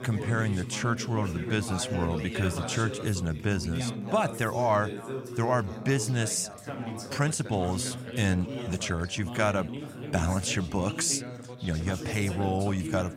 comparing the church world to the business world because the church isn't a business. But there are there are business principles in the church. You've got to balance your books. You know, you have payroll. You've got to